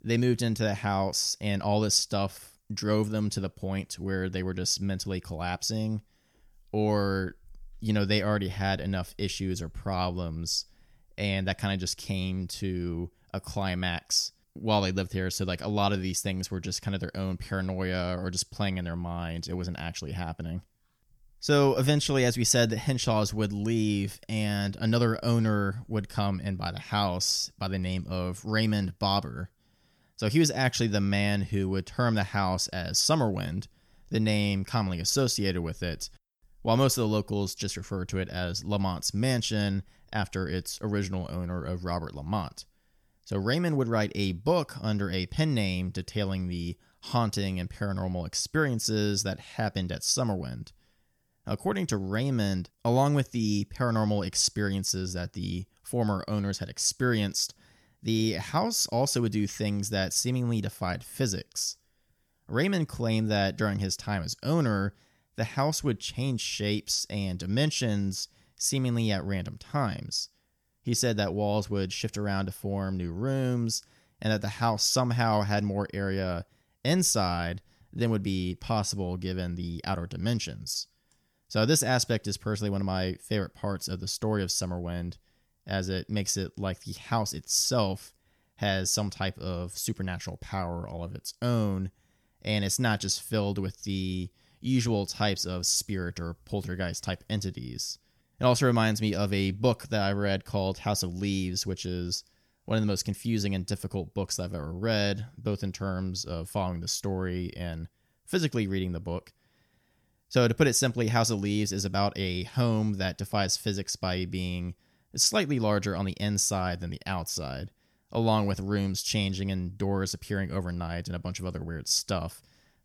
they moved into the house and all this stuff drove them to the point where they were just mentally collapsing, or, you know, they already had enough issues or problems. And that kind of just came to a climax while they lived here. So, like, a lot of these things were just kind of their own paranoia or just playing in their mind. It wasn't actually happening so eventually as we said the henshaws would leave and another owner would come and buy the house by the name of raymond bobber so he was actually the man who would term the house as summerwind the name commonly associated with it while most of the locals just referred to it as lamont's mansion after its original owner of robert lamont so raymond would write a book under a pen name detailing the haunting and paranormal experiences that happened at summerwind According to Raymond, along with the paranormal experiences that the former owners had experienced, the house also would do things that seemingly defied physics. Raymond claimed that during his time as owner, the house would change shapes and dimensions seemingly at random times. He said that walls would shift around to form new rooms, and that the house somehow had more area inside than would be possible given the outer dimensions. So, this aspect is personally one of my favorite parts of the story of Summerwind, as it makes it like the house itself has some type of supernatural power all of its own, and it's not just filled with the usual types of spirit or poltergeist type entities. It also reminds me of a book that I read called House of Leaves, which is one of the most confusing and difficult books I've ever read, both in terms of following the story and physically reading the book. So to put it simply House of Leaves is about a home that defies physics by being slightly larger on the inside than the outside along with rooms changing and doors appearing overnight and a bunch of other weird stuff.